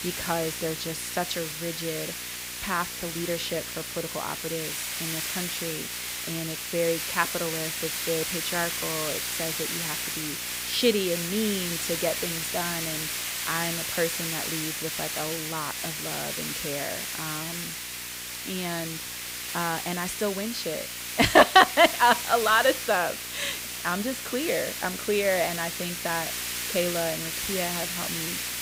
because they're just such a rigid path to leadership for political operatives in this country and it's very capitalist it's very patriarchal it says that you have to be shitty and mean to get things done and i'm a person that leads with like a lot of love and care um, and uh and i still win shit a lot of stuff i'm just clear i'm clear and i think that kayla and rakia have helped me